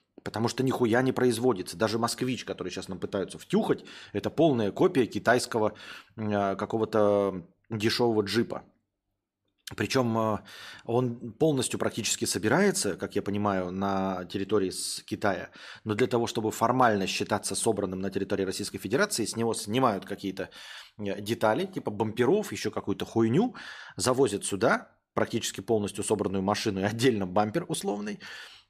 Потому что нихуя не производится. Даже москвич, который сейчас нам пытаются втюхать, это полная копия китайского какого-то дешевого джипа. Причем он полностью практически собирается, как я понимаю, на территории с Китая. Но для того, чтобы формально считаться собранным на территории Российской Федерации, с него снимают какие-то детали, типа бамперов, еще какую-то хуйню, завозят сюда практически полностью собранную машину и отдельно бампер